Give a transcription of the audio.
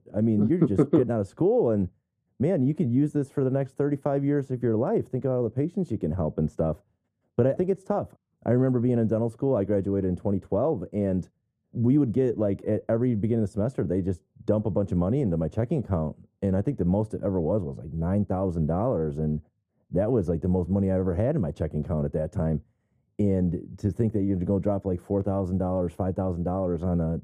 I mean, you're just getting out of school and Man, you could use this for the next thirty-five years of your life. Think about all the patients you can help and stuff. But I think it's tough. I remember being in dental school. I graduated in twenty twelve, and we would get like at every beginning of the semester, they just dump a bunch of money into my checking account. And I think the most it ever was was like nine thousand dollars, and that was like the most money I ever had in my checking account at that time. And to think that you're gonna drop like four thousand dollars, five thousand dollars on a